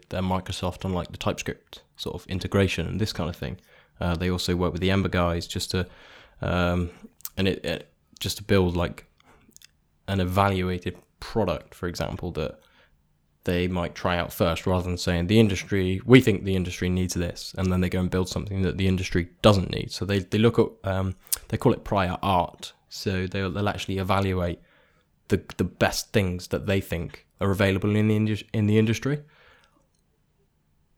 uh, Microsoft on like the TypeScript sort of integration and this kind of thing. Uh, they also work with the Ember guys just to um, and it, it just to build like an evaluated product, for example, that they might try out first rather than saying the industry, we think the industry needs this. And then they go and build something that the industry doesn't need. So they, they look at, um, they call it prior art. So they'll, they'll actually evaluate the, the best things that they think are available in the, indus- in the industry.